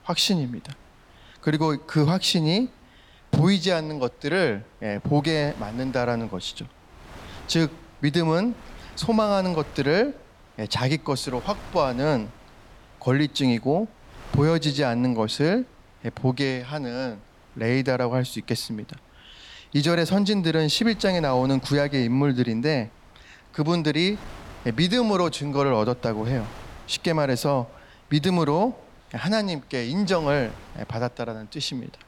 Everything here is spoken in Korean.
확신입니다. 그리고 그 확신이 보이지 않는 것들을 보게 만든다라는 것이죠. 즉, 믿음은 소망하는 것들을 자기 것으로 확보하는 권리증이고, 보여지지 않는 것을 보게 하는 레이다라고 할수 있겠습니다. 2절의 선진들은 11장에 나오는 구약의 인물들인데, 그분들이 믿음으로 증거를 얻었다고 해요. 쉽게 말해서 믿음으로 하나님께 인정을 받았다라는 뜻입니다.